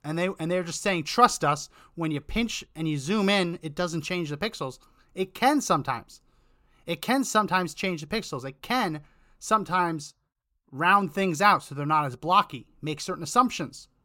and they and they're just saying, trust us, when you pinch and you zoom in, it doesn't change the pixels. It can sometimes. It can sometimes change the pixels. It can sometimes round things out so they're not as blocky, make certain assumptions.